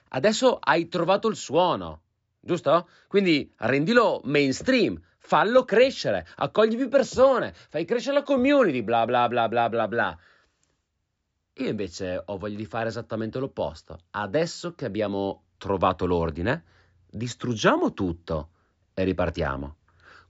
adesso hai trovato il suono giusto? Quindi rendilo mainstream, fallo crescere, accoglivi più persone, fai crescere la community bla bla bla bla bla bla. Io invece ho voglia di fare esattamente l'opposto. Adesso che abbiamo trovato l'ordine, distruggiamo tutto e ripartiamo.